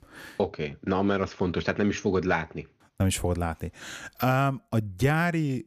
Oké, okay. na mert az fontos, tehát nem is fogod látni nem is fogod látni. A gyári